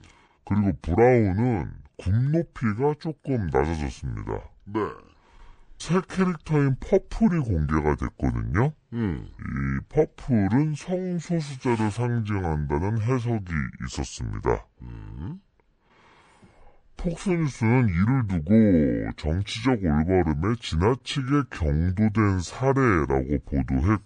음. 그리고 브라운은 굽높이가 조금 낮아졌습니다. 네. 새 캐릭터인 퍼플이 공개가 됐거든요. 음. 이 퍼플은 성소수자를 상징한다는 해석이 있었습니다. 음. 폭스뉴스는 이를 두고 정치적 올바름에 지나치게 경도된 사례라고